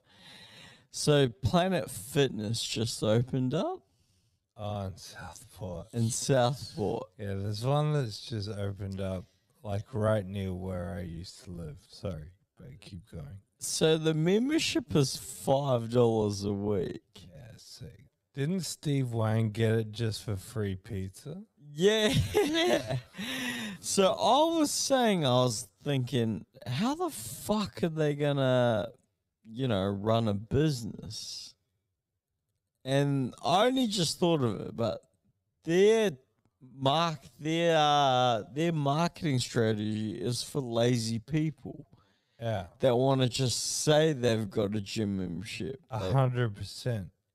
So, Planet Fitness just opened up. Oh, in Southport. In Southport. Yeah, there's one that's just opened up like right near where I used to live. Sorry, but keep going. So, the membership is $5 a week. Yeah, see. Didn't Steve Wayne get it just for free pizza? Yeah. so, I was saying, I was thinking, how the fuck are they going to, you know, run a business? And I only just thought of it, but they're. Mark, their uh, their marketing strategy is for lazy people yeah. that want to just say they've got a gym membership. hundred like. percent.